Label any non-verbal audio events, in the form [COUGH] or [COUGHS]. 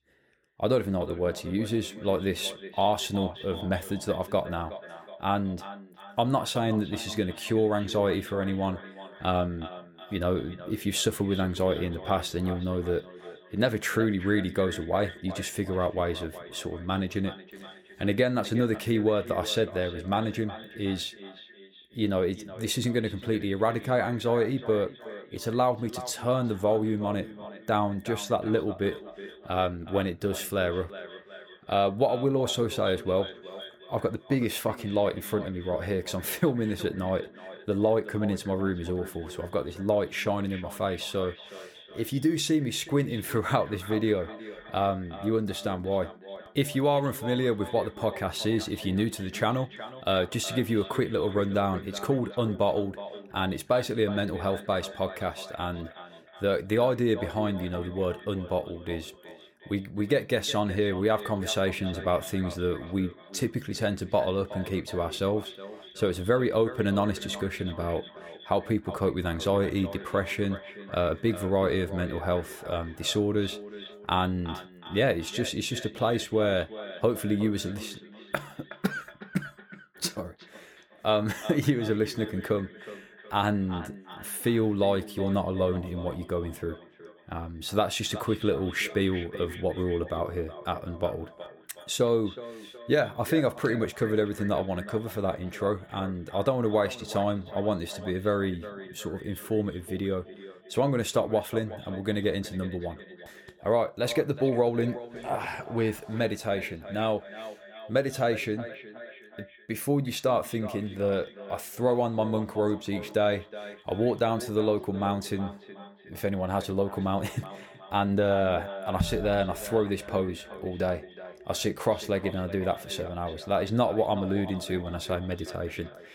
I don't even know what the word to use is, like this arsenal of methods that I've got now. And I'm not saying that this is going to cure anxiety for anyone. Um, you know, if you've suffered with anxiety in the past, then you'll know that it never truly, really goes away. You just figure out ways of sort of managing it. And again, that's another key word that I said there is managing is you know, it, this isn't going to completely eradicate anxiety, but it's allowed me to turn the volume on it down just that little bit um, when it does flare up. Uh, what I will also say, as well, I've got the biggest fucking light in front of me right here because I'm filming this at night. The light coming into my room is awful. So I've got this light shining in my face. So if you do see me squinting throughout this video, um, you understand why. If you are unfamiliar with what the podcast is, if you're new to the channel, uh, just to give you a quick little rundown, it's called Unbottled, and it's basically a mental health based podcast. And the, the idea behind, you know, the word Unbottled is we we get guests on here, we have conversations about things that we typically tend to bottle up and keep to ourselves. So it's a very open and honest discussion about how people cope with anxiety, depression, uh, a big variety of mental health um, disorders, and. Yeah, it's just it's just a place where hopefully you as a listen- [COUGHS] sorry. Um, you as a listener can come and feel like you're not alone in what you're going through. Um, so that's just a quick little spiel of what we're all about here at Unbottled. So yeah, I think I've pretty much covered everything that I want to cover for that intro and I don't want to waste your time. I want this to be a very sort of informative video. So I'm gonna start waffling and we're gonna get into number one. All right, let's get the ball rolling with meditation. Now, meditation. Before you start thinking that I throw on my monk robes each day, I walk down to the local mountain. If anyone has a local mountain, and uh, and I sit there and I throw this pose all day. I sit cross-legged and I do that for seven hours. That is not what I'm alluding to when I say meditation.